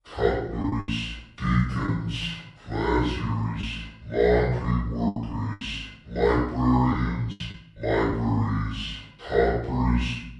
cutlers deacons glaziers laundry workers librarians libraries poppers